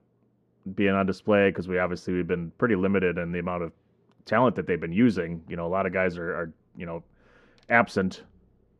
being on display because we obviously we've been pretty limited in the amount of Talent that they've been using. You know, a lot of guys are, are you know, absent